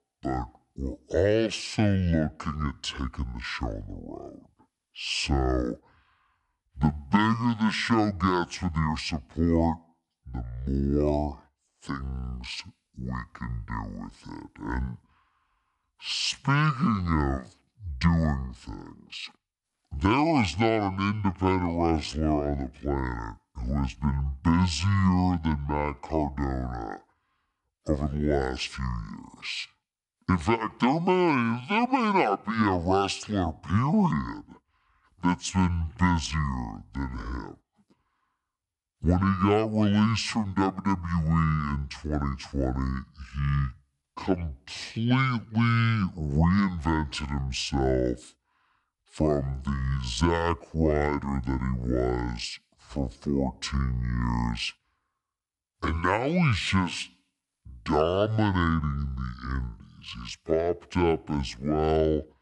but we're also looking at taking the show on the road. So the bigger the show gets with your support, the more things we can do with it. And speaking of doing things, there is not an independent wrestler on the planet who has been busier than Matt Cardona over the last few years. In fact, there may, there may not be a wrestler period that's been busier than him. When he got released from WWE in 2020, he completely reinvented himself from the Zack Ryder that he was for 14 years. And now he's just. Dominating the indies. He's popped up as well